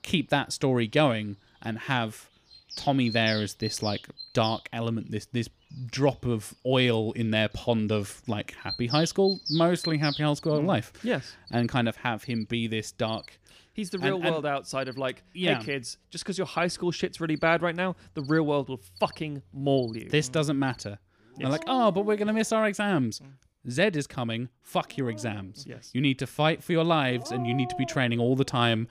keep that story going and have Tommy there as this like dark element, this this drop of oil in their pond of like happy high school, mostly happy high school mm-hmm. life. Yes, and kind of have him be this dark. He's the real and, and, world outside of like, hey yeah. kids. Just because your high school shit's really bad right now, the real world will fucking maul you. This mm. doesn't matter. Yes. They're like, oh, but we're gonna miss our exams. Mm. Zed is coming. Fuck your exams. Yes, you need to fight for your lives, and you need to be training all the time.